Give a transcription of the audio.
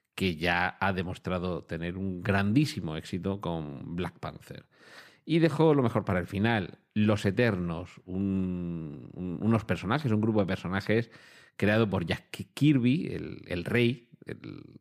que ya ha demostrado tener un grandísimo éxito con Black Panther. Y dejo lo mejor para el final, los Eternos, un, un, unos personajes, un grupo de personajes creado por Jack Kirby, el, el rey, el,